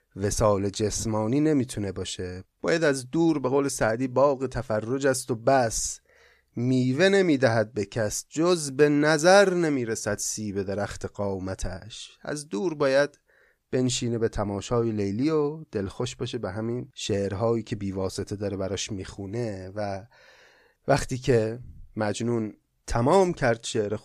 وسال جسمانی نمیتونه باشه باید از دور به قول سعدی باغ تفرج است و بس میوه نمیدهد به کس جز به نظر نمیرسد سی به درخت قامتش از دور باید بنشینه به تماشای لیلی و دلخوش باشه به همین شعرهایی که بیواسطه داره براش میخونه و وقتی که مجنون تمام کرد شعر